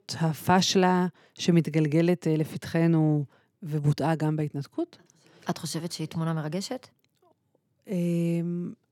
הפשלה שמתגלגלת לפתחנו ובוטעה גם בהתנתקות. את חושבת שהיא תמונה מרגשת?